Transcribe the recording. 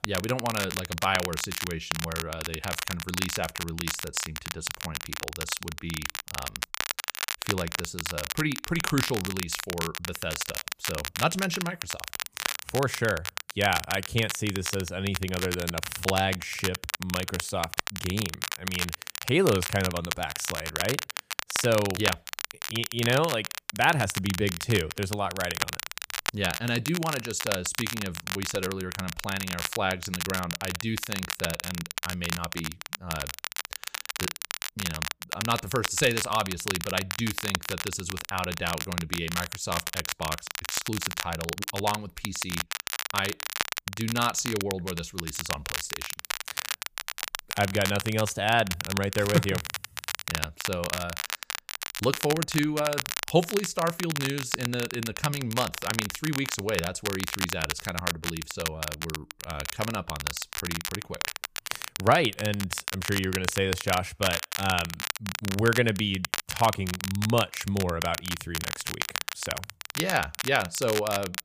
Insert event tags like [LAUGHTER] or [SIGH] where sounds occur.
yeah. We don't want to like a Bioware situation where uh, they have kind of release after release that seem to disappoint people. This would be, I um, feel like this is a pretty, pretty crucial release for Bethesda. So, not to mention Microsoft. For sure. Yeah, I can't see this as anything other than a flagship Microsoft game. I mean, Halo is kind of on the backslide, right? So, yeah you know like that has to be big too there's a lot riding on it yeah and i do want to just uh speaking of we said earlier kind of planting our flags in the ground i do think that and i may not be uh that you know i'm not the first to say this obviously but i do think that this is without a doubt going to be a microsoft xbox exclusive title along with pc i do not see a world where this releases on playstation i've got nothing else to add i'm right there with you [LAUGHS] yeah so uh look forward to uh, hopefully starfield news in the in the coming month i mean three weeks away that's where e 3s at it's kind of hard to believe so uh, we're uh, coming up on this pretty pretty quick right and i'm sure you're going to say this josh but um, we're going to be talking much more about e3 next week so yeah yeah so uh,